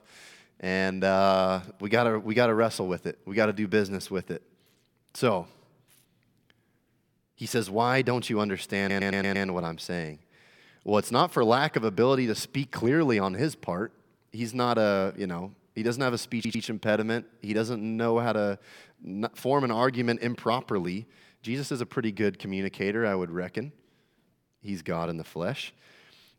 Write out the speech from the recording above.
and uh, we gotta we gotta wrestle with it. We gotta do business with it. So he says, "Why don't you understand what I'm saying?" Well, it's not for lack of ability to speak clearly on his part. He's not a, you know, he doesn't have a speech impediment. He doesn't know how to form an argument improperly. Jesus is a pretty good communicator, I would reckon. He's God in the flesh.